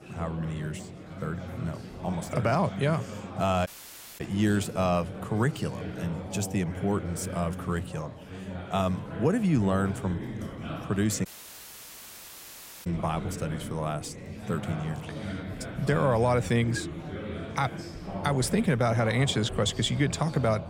however many years—thirty, no, almost 30, about yeah uh, years of curriculum and just the importance of curriculum. Um, what have you learned from producing Bible studies for the last thirteen years? There are a lot of things. I I was thinking about how to answer this question because you could talk about.